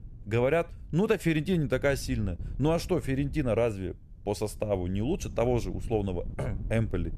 говорят, ну да, Ферентина не такая сильная. Ну а что, Ферентина разве по составу не лучше того же условного Эмпели?